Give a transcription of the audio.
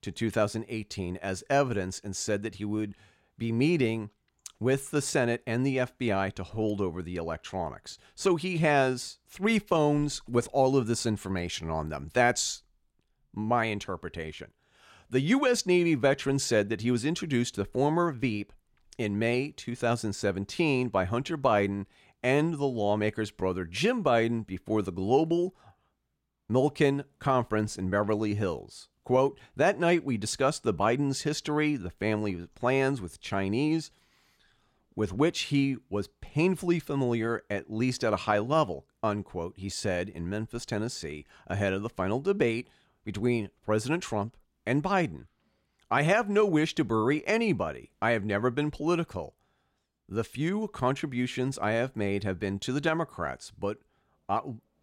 as evidence and said that he would be meeting with the Senate and the FBI to hold over the electronics. So he has three phones with all of this information on them. That's my interpretation the u.s navy veteran said that he was introduced to the former veep in may 2017 by hunter biden and the lawmaker's brother jim biden before the global milken conference in beverly hills quote that night we discussed the biden's history the family plans with chinese with which he was painfully familiar at least at a high level unquote he said in memphis tennessee ahead of the final debate between president trump and Biden, I have no wish to bury anybody. I have never been political. The few contributions I have made have been to the Democrats. But, uh,